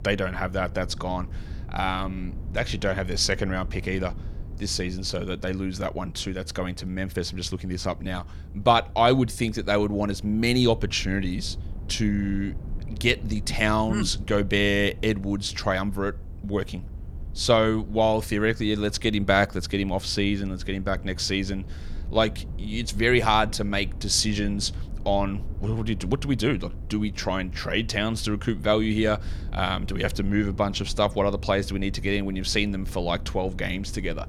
they don't have that. That's gone. Um, they actually don't have their second round pick either this season, so that they lose that one too. That's going to Memphis. I'm just looking this up now. But I would think that they would want as many opportunities to. Get the Towns, hmm. Gobert, Edwards triumvirate working. So, while theoretically, yeah, let's get him back, let's get him off season, let's get him back next season, like it's very hard to make decisions. On what do we do? Like, do we try and trade towns to recoup value here? Um, do we have to move a bunch of stuff? What other players do we need to get in when you've seen them for like 12 games together?